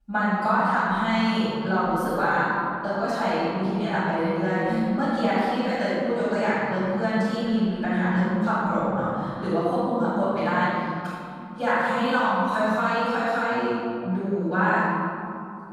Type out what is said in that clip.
มันก็ทำให้เรารู้สึกว่าเออก็ใช้วิธีนี้แหละไปเรื่อยๆเ,เมื่อเกียรี่ไปเตยพูดยกตัวอย่างเรื่องเพื่อนที่มีมีปัญหาเรื่องความโกรธเนาะหรือว่าควบคุมความโกรธไม่ได้อยากให้ลองค่อยๆค่อยๆดูว่า